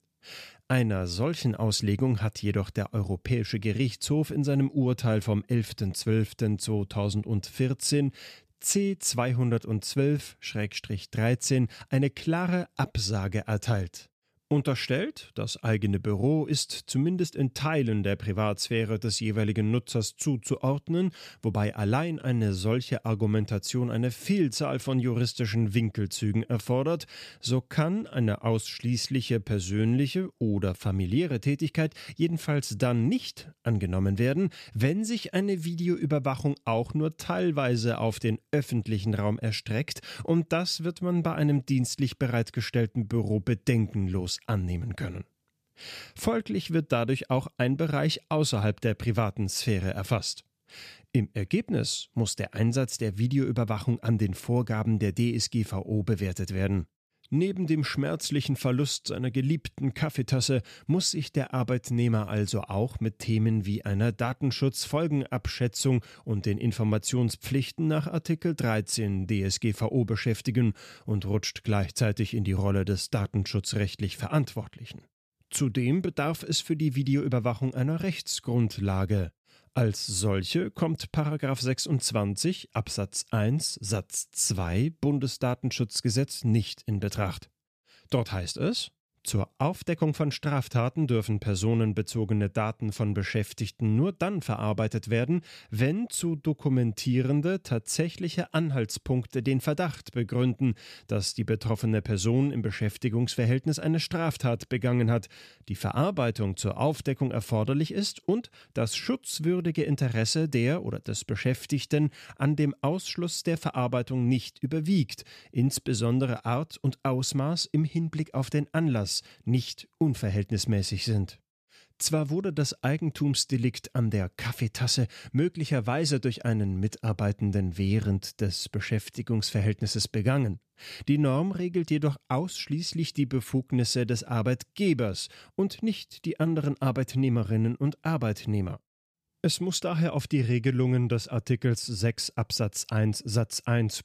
Einer solchen Auslegung hat jedoch der Europäische Gerichtshof in seinem Urteil vom 11.12.2014 C212-13 eine klare Absage erteilt unterstellt, das eigene Büro ist zumindest in Teilen der Privatsphäre des jeweiligen Nutzers zuzuordnen, wobei allein eine solche Argumentation eine Vielzahl von juristischen Winkelzügen erfordert, so kann eine ausschließliche persönliche oder familiäre Tätigkeit jedenfalls dann nicht angenommen werden, wenn sich eine Videoüberwachung auch nur teilweise auf den öffentlichen Raum erstreckt, und das wird man bei einem dienstlich bereitgestellten Büro bedenkenlos Annehmen können. Folglich wird dadurch auch ein Bereich außerhalb der privaten Sphäre erfasst. Im Ergebnis muss der Einsatz der Videoüberwachung an den Vorgaben der DSGVO bewertet werden. Neben dem schmerzlichen Verlust seiner geliebten Kaffeetasse muss sich der Arbeitnehmer also auch mit Themen wie einer Datenschutzfolgenabschätzung und den Informationspflichten nach Artikel 13 DSGVO beschäftigen und rutscht gleichzeitig in die Rolle des datenschutzrechtlich Verantwortlichen. Zudem bedarf es für die Videoüberwachung einer Rechtsgrundlage. Als solche kommt 26 Absatz 1 Satz 2 Bundesdatenschutzgesetz nicht in Betracht. Dort heißt es. Zur Aufdeckung von Straftaten dürfen personenbezogene Daten von Beschäftigten nur dann verarbeitet werden, wenn zu dokumentierende tatsächliche Anhaltspunkte den Verdacht begründen, dass die betroffene Person im Beschäftigungsverhältnis eine Straftat begangen hat, die Verarbeitung zur Aufdeckung erforderlich ist und das schutzwürdige Interesse der oder des Beschäftigten an dem Ausschluss der Verarbeitung nicht überwiegt, insbesondere Art und Ausmaß im Hinblick auf den Anlass. Nicht unverhältnismäßig sind. Zwar wurde das Eigentumsdelikt an der Kaffeetasse möglicherweise durch einen Mitarbeitenden während des Beschäftigungsverhältnisses begangen. Die Norm regelt jedoch ausschließlich die Befugnisse des Arbeitgebers und nicht die anderen Arbeitnehmerinnen und Arbeitnehmer. Es muss daher auf die Regelungen des Artikels 6 Absatz 1 Satz 1